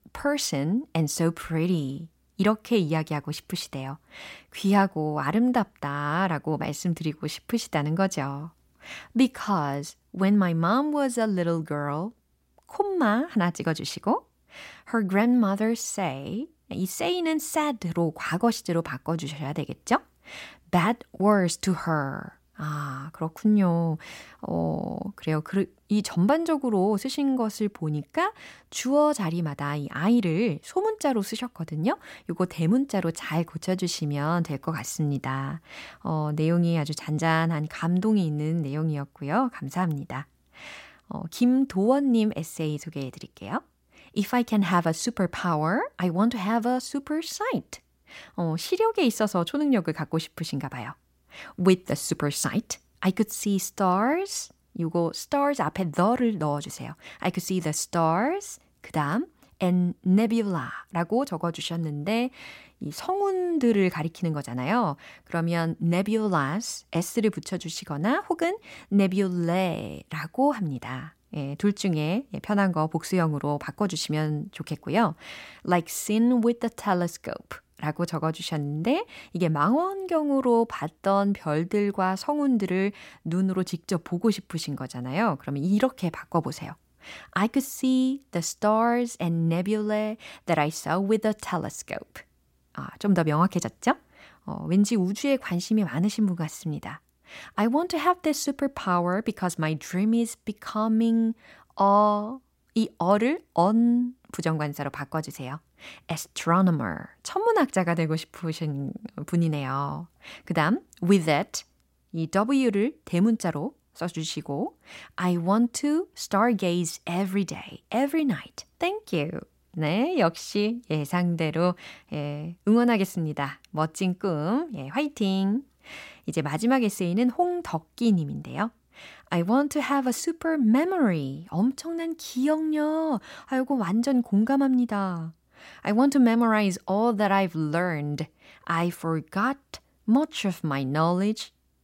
person and so pretty 이렇게 이야기하고 싶으시대요. 귀하고 아름답다라고 말씀드리고 싶으시다는 거죠. Because when my mom was a little girl, 콤마 하나 찍어주시고 her grandmother say 이 say는 sad로 과거 시제로 바꿔주셔야 되겠죠? bad words to her. 아, 그렇군요. 어, 그래요. 이 전반적으로 쓰신 것을 보니까 주어 자리마다 이 i를 소문자로 쓰셨거든요. 이거 대문자로 잘 고쳐주시면 될것 같습니다. 어, 내용이 아주 잔잔한 감동이 있는 내용이었고요. 감사합니다. 어, 김도원님 에세이 소개해 드릴게요. If I can have a superpower, I want to have a super sight. 어, 시력에 있어서 초능력을 갖고 싶으신가 봐요. With the super sight, I could see stars? 이거 stars 앞에 s를 넣어 주세요. I could see the stars? 그다음 and nebula라고 적어 주셨는데 이 성운들을 가리키는 거잖아요. 그러면 nebulas, s를 붙여 주시거나 혹은 nebulae라고 합니다. 예, 둘 중에 편한 거 복수형으로 바꿔주시면 좋겠고요. Like seen with the telescope. 라고 적어주셨는데, 이게 망원경으로 봤던 별들과 성운들을 눈으로 직접 보고 싶으신 거잖아요. 그러면 이렇게 바꿔보세요. I could see the stars and nebulae that I saw with the telescope. 아, 좀더 명확해졌죠? 어, 왠지 우주에 관심이 많으신 분 같습니다. I want to have this superpower because my dream is becoming a. 어... 이 어를 언 부정관자로 바꿔주세요. Astronomer. 천문학자가 되고 싶으신 분이네요. 그 다음, with that. 이 W를 대문자로 써주시고, I want to stargaze every day, every night. Thank you. 네, 역시 예상대로 예, 응원하겠습니다. 멋진 꿈. 예, 화이팅! 이제 마지막에 쓰이는 홍덕기님인데요. I want to have a super memory, 엄청난 기억력. 아이고 완전 공감합니다. I want to memorize all that I've learned. I forgot much of my knowledge,